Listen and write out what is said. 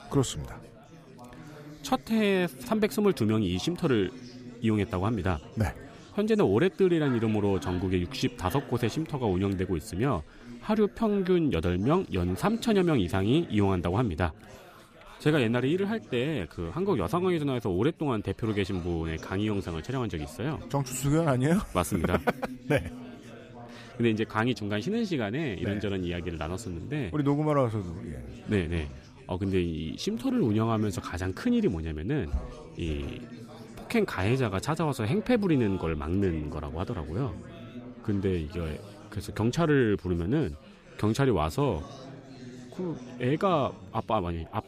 그렇습니다. 첫해에 322명이 이심터를 이용했다고 합니다. 네. 현재는 오랫들이라는 이름으로 전국에 65곳의 쉼터가 운영되고 있으며 하루 평균 8명, 연 3천여 명 이상이 이용한다고 합니다. 제가 옛날에 일을 할때그 한국 여성화해전화에서 오랫동안 대표로 계신 분의 강의 영상을 촬영한 적이 있어요. 정주수교 아니에요? 맞습니다. 네. 그데 이제 강의 중간 쉬는 시간에 네. 이런저런 이야기를 나눴었는데 우리 녹음하러 와서도 예. 네네. 음. 어 근데 이 심터를 운영하면서 가장 큰 일이 뭐냐면은 음. 이 폭행 가해자가 찾아와서 행패 부리는 걸 막는 거라고 하더라고요. 음. 근데 이게, 그래서 경찰을 부르면은, 경찰이 와서, 그, 애가, 아빠, 아니,